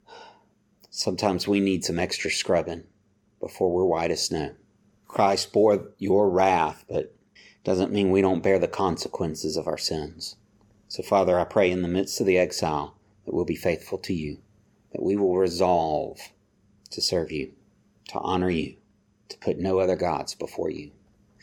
sometimes we need some extra scrubbing before we're white as snow. Christ bore your wrath but doesn't mean we don't bear the consequences of our sins. so father I pray in the midst of the exile that we'll be faithful to you that we will resolve to serve you to honor you. To put no other gods before you.